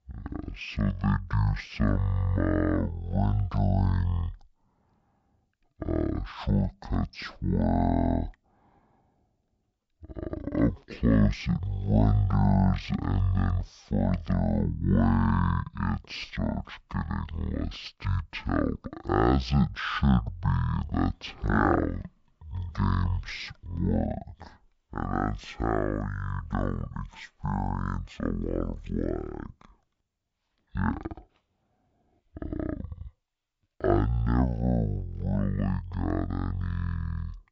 Yeah, so they do some uh, rendering uh, shortcuts where. Uh, up close, it renders, and then further away, it starts getting less detailed, as it should be. That's how yeah. games work. And that's how you don't experience a lot of lag. Yeah. Um, I never really got any